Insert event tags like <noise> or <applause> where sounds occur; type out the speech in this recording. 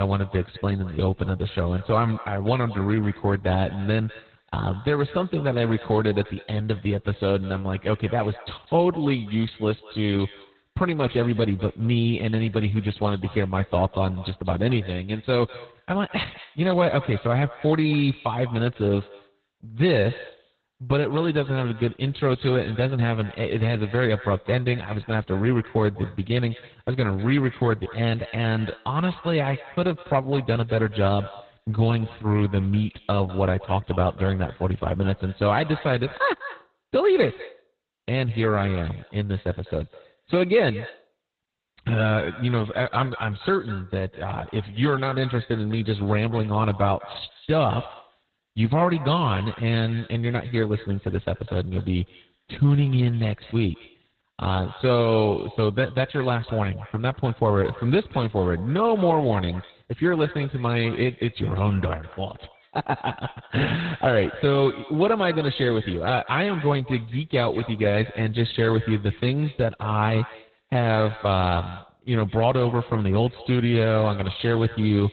I wanted to explain in the open of the show, and so I'm I wanted to re-record that, and then. Uh, there was something that I recorded at the end of the episode, and I'm like, okay, that was totally useless to pretty much everybody but me and anybody who just wanted to hear my thoughts on just about anything. And so I'm like, you know what? Okay, so I have 45 minutes of this. But it really doesn't have a good intro to it, and doesn't have an, It has a very abrupt ending. I was gonna have to re-record the beginning. I was gonna re-record the end, and honestly, I could have probably done a better job going through the meat of what I talked about during that forty-five minutes. And so I decided, ha, delete it. And here I am in this episode. So again, uh, you know, I'm, I'm certain that uh, if you're not interested in me just rambling on about stuff you've already gone and and you're not here listening to this episode and you'll be tuning in next week uh, so so that that's your last warning from that point forward from this point forward no more warnings if you're listening to my it, it's your own darn fault <laughs> all right so what am i going to share with you I, I am going to geek out with you guys and just share with you the things that i have um, you know brought over from the old studio i'm going to share with you